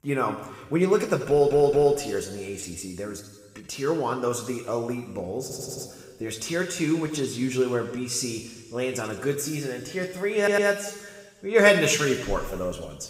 You know, when you look at the bull tiers in the ACC, there is. Tier one, those are the elite Bulls. There's tier two, which is usually where BC lands on a good season. And tier three, that's, you're heading to Shreveport for those ones.